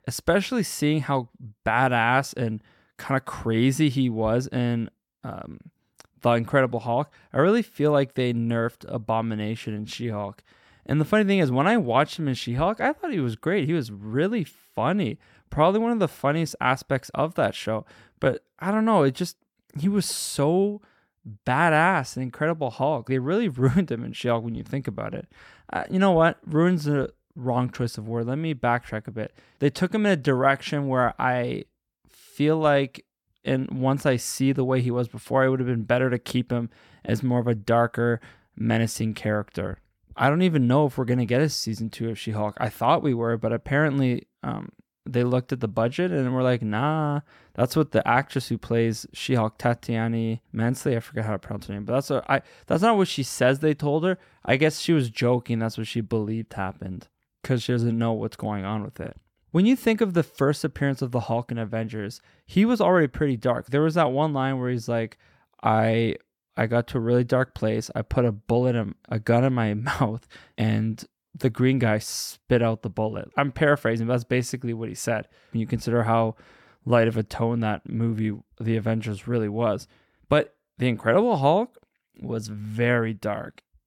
Especially seeing how badass and kind of crazy he was in um, The Incredible Hulk, I really feel like they nerfed Abomination in She Hulk. And the funny thing is, when I watched him in She Hulk, I thought he was great. He was really funny. Probably one of the funniest aspects of that show. But I don't know. It just, he was so badass in Incredible Hulk. They really ruined him in She Hulk when you think about it. Uh, you know what? Ruins the. Uh, wrong choice of word let me backtrack a bit they took him in a direction where i feel like and once i see the way he was before i would have been better to keep him as more of a darker menacing character i don't even know if we're going to get a season two of she-hulk i thought we were but apparently um they looked at the budget and were like nah that's what the actress who plays she-hulk Tatiani mansley i forget how to pronounce her name but that's what I, that's not what she says they told her i guess she was joking that's what she believed happened because she doesn't know what's going on with it when you think of the first appearance of the hulk in avengers he was already pretty dark there was that one line where he's like i i got to a really dark place i put a bullet in, a gun in my mouth and the green guy spit out the bullet i'm paraphrasing but that's basically what he said when you consider how light of a tone that movie the avengers really was but the incredible hulk was very dark